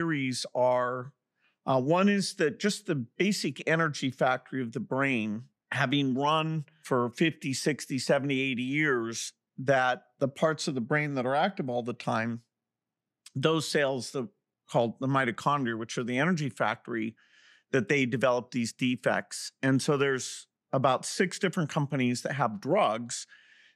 are, uh, one is that just the basic energy factory of the brain, having run for 50, 60, 70, 80 years, that the parts of the brain that are active all the time, those cells called the mitochondria, which are the energy factory, that they develop these defects. And so there's about six different companies that have drugs